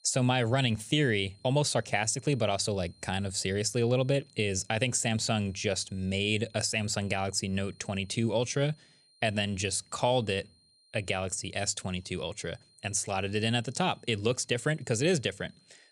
So, my running theory, almost sarcastically, but also like kind of seriously a little bit, is I think Samsung just made a Samsung Galaxy Note 22 Ultra and then just called it a Galaxy S22 Ultra and slotted it in at the top. It looks different because it is different,